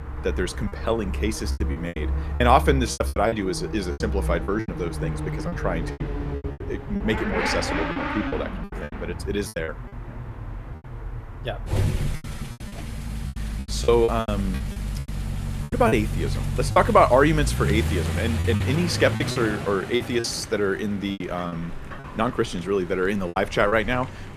that there's compelling cases to be made and often the stuff that i do is is a simplified version of those things because i'm trying to it, make it more accessible to more people that kind of thing but it's it is there yeah yeah so um what about atheism let's talk about arguments for atheism and and any skeptics or, or atheists that are in the um non-christians really that are in the live chat right now